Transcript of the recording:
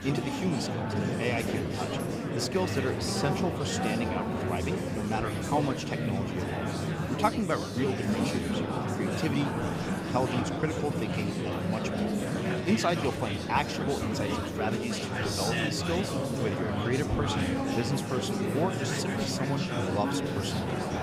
into the human skills that AI can't touch, the skills that are essential for standing out and thriving, no matter how much technology evolves. We're talking about real differentiators here like creativity, emotional intelligence, critical thinking, and much more. Inside, you'll find actionable insights and strategies to develop these skills, whether you're a creative person, a business person, or just simply someone who loves personal